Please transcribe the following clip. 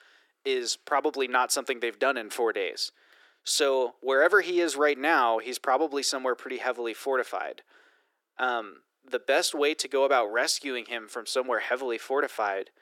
is probably not something they've done in four days. So, wherever he is right now, he's probably somewhere pretty heavily fortified. Um, the best way to go about rescuing him from somewhere heavily fortified